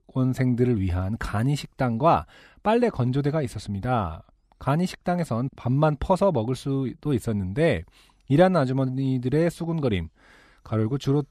위한 간이 식당과 빨래 건조대가 있었습니다. 간이 식당에선 밥만 퍼서 먹을 수도 있었는데 일하는 아주머니들의 수근거림, 가려고 주로